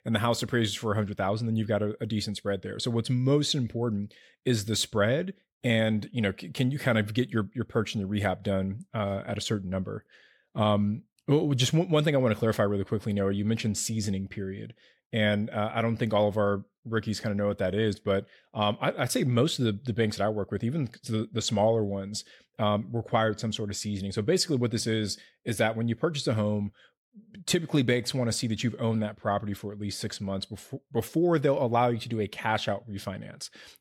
and the house appraises for a hundred thousand, then you've got a, a decent spread there. So what's most important is the spread. And, you know, c- can you kind of get your, your purchase and your rehab done, uh, at a certain number? Um, well, just one thing I want to clarify really quickly, Noah. You mentioned seasoning period, and uh, I don't think all of our rookies kind of know what that is. But um, I, I'd say most of the, the banks that I work with, even the, the smaller ones, um, required some sort of seasoning. So basically, what this is is that when you purchase a home typically banks want to see that you've owned that property for at least 6 months before before they'll allow you to do a cash out refinance.